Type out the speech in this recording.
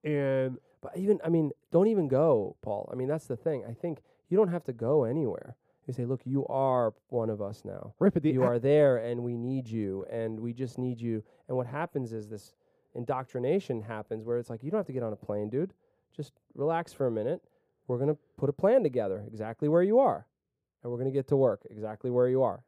And, but even, I mean, don't even go, Paul. I mean, that's the thing. I think you don't have to go anywhere. You say, look, you are one of us now. Rip the you a- are there and we need you and we just need you. And what happens is this indoctrination happens where it's like, you don't have to get on a plane, dude. Just relax for a minute. We're going to put a plan together exactly where you are. And we're going to get to work exactly where you are.